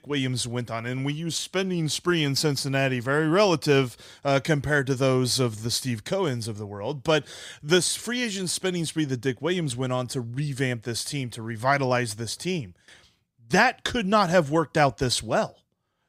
Williams went on, and we use spending spree in Cincinnati, very relative uh, compared to those of the Steve Cohens of the world. But this free agent spending spree that Dick Williams went on to revamp this team, to revitalize this team, that could not have worked out this well.